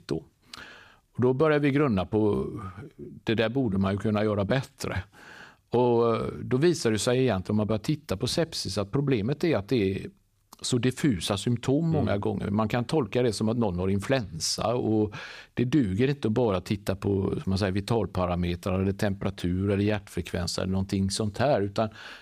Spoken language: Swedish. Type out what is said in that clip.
Då. Och då började vi grunna på det där borde man ju kunna göra bättre. Och då visar det sig egentligen om man börjar titta på sepsis att problemet är att det är så diffusa symptom många gånger. Man kan tolka det som att någon har influensa. Och det duger inte att bara titta på som man säger, vitalparametrar, eller temperatur eller hjärtfrekvens. Eller